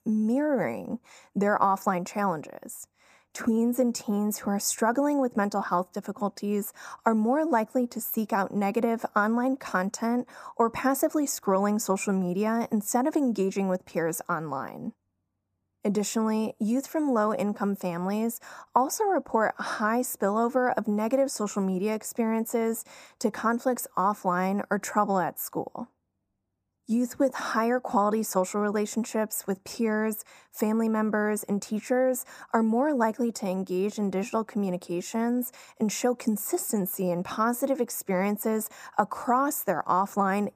mirroring their offline challenges. Tweens and teens who are struggling with mental health difficulties are more likely to seek out negative online content or passively scrolling social media instead of engaging with peers online. Additionally, youth from low income families also report a high spillover of negative social media experiences to conflicts offline or trouble at school. Youth with higher quality social relationships with peers, family members, and teachers are more likely to engage in digital communications and show consistency in positive experiences across their offline